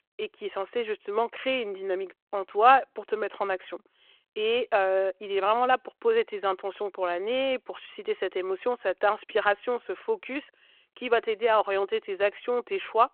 et qui est censé justement créer une dynamique en toi pour te mettre en action. Et euh, il est vraiment là pour poser tes intentions pour l'année, pour susciter cette émotion, cette inspiration, ce focus qui va t'aider à orienter tes actions, tes choix.